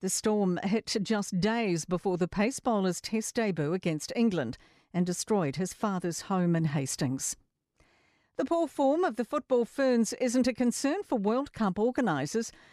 storm hit just days before the Pace Bowlers' test debut against England and destroyed his father's home in Hastings. The poor form of the football ferns isn't a concern for World Cup organisers